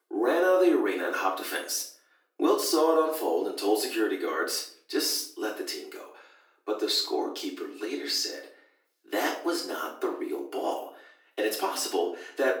ran out of the arena, and hopped a fence. Wilts saw it unfold and told security guards, just let the team go. But the scorekeeper later said, that was not the real ball. And it's possible that